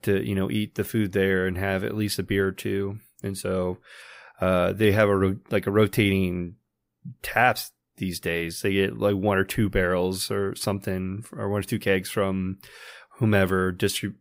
to, you know, eat the food there and have at least a beer or two. And so uh, they have a ro- like a rotating Taps these days, they get like one or two barrels or something, or one or two kegs from whomever distrib-